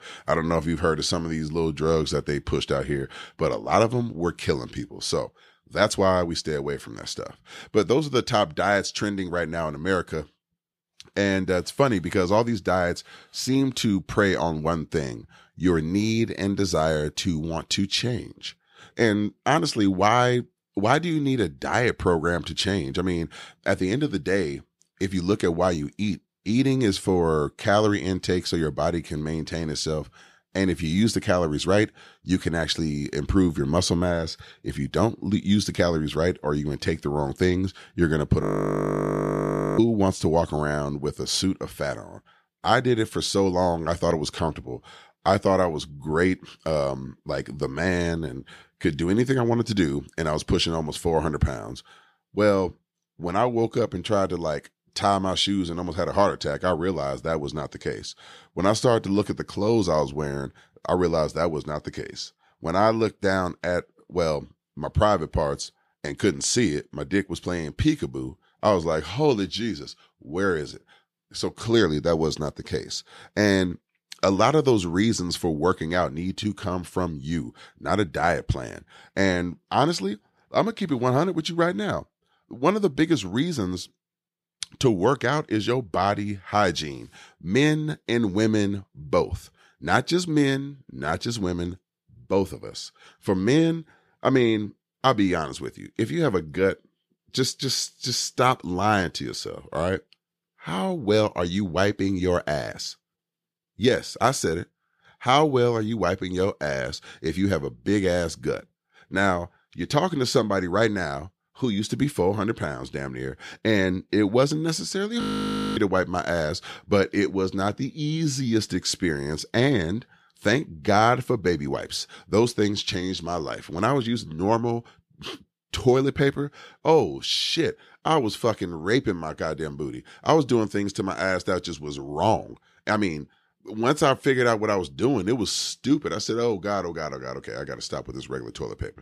I don't know if you've heard of some of these little drugs that they pushed out here, but a lot of them were killing people. So that's why we stay away from that stuff. But those are the top diets trending right now in America. And that's funny because all these diets seem to prey on one thing. Your need and desire to want to change. And honestly, why why do you need a diet program to change? I mean, at the end of the day, if you look at why you eat, eating is for calorie intake so your body can maintain itself. And if you use the calories right, you can actually improve your muscle mass. If you don't use the calories right or you take the wrong things, you're going to put who wants to walk around with a suit of fat on? I did it for so long, I thought it was comfortable. I thought I was great, um, like the man, and could do anything I wanted to do, and I was pushing almost four hundred pounds. Well, when I woke up and tried to like tie my shoes and almost had a heart attack, I realized that was not the case. When I started to look at the clothes I was wearing, I realized that was not the case. When I looked down at well my private parts and couldn't see it, my dick was playing peekaboo. I was like, "Holy Jesus, where is it?" So clearly, that was not the case, and a lot of those reasons for working out need to come from you not a diet plan and honestly i'm going to keep it 100 with you right now one of the biggest reasons to work out is your body hygiene men and women both not just men not just women both of us for men i mean i'll be honest with you if you have a gut just just just stop lying to yourself all right how well are you wiping your ass Yes, I said it. How well are you wiping your ass if you have a big ass gut? Now, you're talking to somebody right now who used to be 400 pounds damn near, and it wasn't necessarily to wipe my ass, but it was not the easiest experience. And thank God for baby wipes. Those things changed my life. When I was using normal toilet paper, oh shit, I was fucking raping my goddamn booty. I was doing things to my ass that just was wrong. I mean, once I figured out what I was doing, it was stupid. I said, "Oh God, oh God, oh God!" Okay, I got to stop with this regular toilet paper.